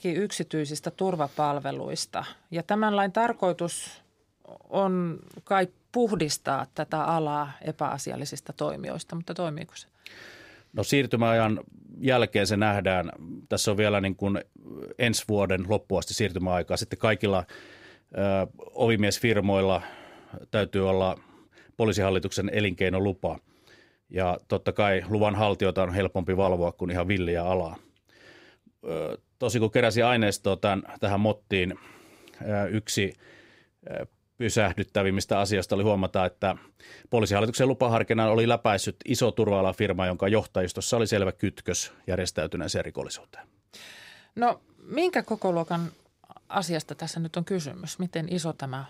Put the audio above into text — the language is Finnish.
yksityisistä turvapalveluista ja tämän lain tarkoitus on kai puhdistaa tätä alaa epäasiallisista toimijoista, mutta toimiiko se? No Siirtymäajan jälkeen se nähdään. Tässä on vielä niin kuin ensi vuoden loppuun asti siirtymäaika. Sitten kaikilla ö, ovimiesfirmoilla täytyy olla poliisihallituksen elinkeinolupa. Ja totta kai luvanhaltiota on helpompi valvoa kuin ihan villiä alaa. Ö, tosi kun keräsi aineistoa tämän, tähän mottiin ö, yksi. Ö, pysähdyttävimmistä asiasta oli huomata, että poliisihallituksen lupaharkinnan oli läpäissyt iso turva jonka johtajistossa oli selvä kytkös järjestäytyneeseen rikollisuuteen. No minkä koko luokan asiasta tässä nyt on kysymys? Miten iso tämä